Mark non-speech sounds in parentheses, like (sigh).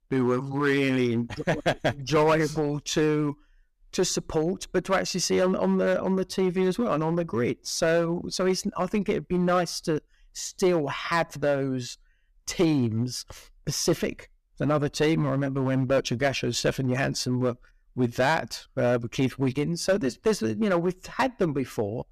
who were really (laughs) enjoyable to to support, but to actually see on on the on the TV as well and on the grid. So so he's, I think it'd be nice to still have those teams. Pacific, another team. I remember when Bertrand Gachot, Stefan Johansson were with that uh, with Keith Wiggins. So this you know, we've had them before,